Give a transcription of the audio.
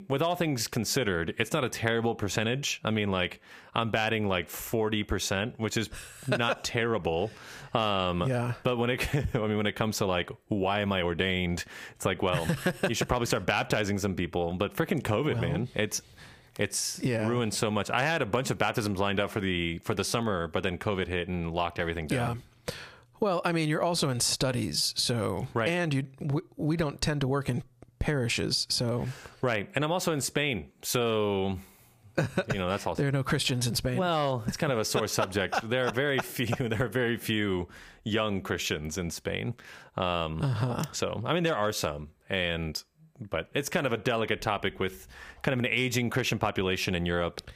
with all things considered it's not a terrible percentage i mean like i'm batting like 40% which is not terrible um yeah but when it i mean when it comes to like why am i ordained it's like well you should probably start baptizing some people but freaking covid well, man it's it's yeah. ruined so much i had a bunch of baptisms lined up for the for the summer but then covid hit and locked everything down yeah. Well, I mean, you're also in studies, so right, and you we, we don't tend to work in parishes, so right, and I'm also in Spain, so you know that's all. there are no Christians in Spain. Well, it's kind of a sore subject. There are very few. There are very few young Christians in Spain. Um, uh-huh. So, I mean, there are some, and but it's kind of a delicate topic with kind of an aging Christian population in Europe.